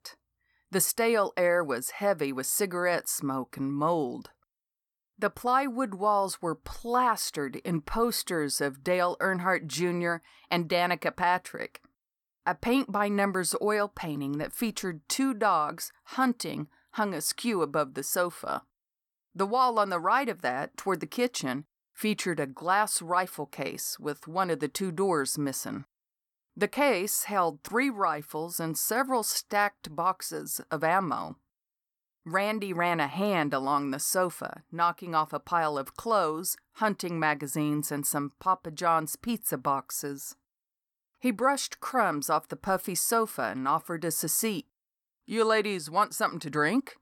The stale air was heavy with cigarette smoke and mold. The plywood walls were plastered in posters of Dale Earnhardt Jr. and Danica Patrick. A paint-by-numbers oil painting that featured two dogs hunting hung askew above the sofa. The wall on the right of that, toward the kitchen, featured a glass rifle case with one of the two doors missing. The case held three rifles and several stacked boxes of ammo. Randy ran a hand along the sofa, knocking off a pile of clothes, hunting magazines, and some Papa John's pizza boxes. He brushed crumbs off the puffy sofa and offered us a seat. You ladies want something to drink?